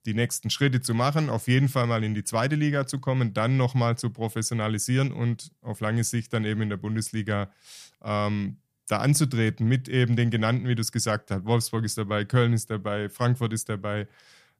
die nächsten Schritte zu machen, auf jeden Fall mal in die zweite Liga zu kommen, dann noch mal zu professionalisieren und auf lange Sicht dann eben in der Bundesliga ähm, da anzutreten mit eben den genannten, wie du es gesagt hast, Wolfsburg ist dabei, Köln ist dabei, Frankfurt ist dabei,